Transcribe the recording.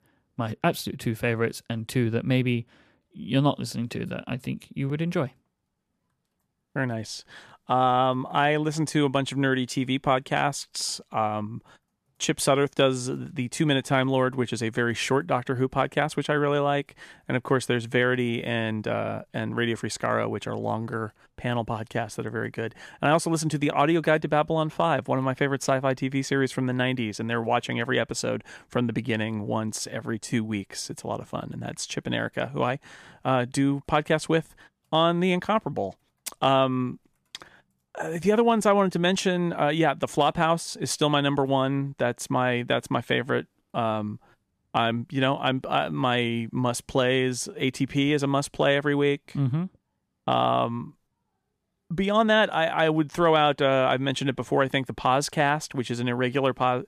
my absolute two favorites and two that maybe you're not listening to that. I think you would enjoy. Very nice. Um I listen to a bunch of nerdy TV podcasts. Um chip sutter does the two-minute time lord, which is a very short doctor who podcast, which i really like. and of course, there's verity and uh, and radio free which are longer panel podcasts that are very good. and i also listen to the audio guide to babylon 5, one of my favorite sci-fi tv series from the 90s, and they're watching every episode from the beginning once every two weeks. it's a lot of fun. and that's chip and erica, who i uh, do podcasts with on the incomparable. Um, the other ones I wanted to mention uh yeah, the flop house is still my number one that's my that's my favorite um i'm you know i'm I, my must play is a t p is a must play every week mm-hmm. um Beyond that, I, I would throw out uh, I've mentioned it before I think the Poscast, which is an irregular